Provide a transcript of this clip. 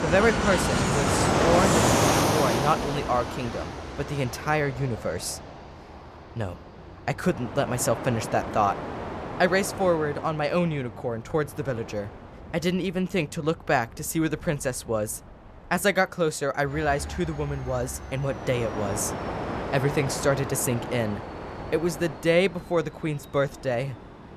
very person who had sworn that she would destroy not only our kingdom but the entire universe no i couldn't let myself finish that thought i raced forward on my own unicorn towards the villager i didn't even think to look back to see where the princess was as i got closer i realized who the woman was and what day it was everything started to sink in it was the day before the queen's birthday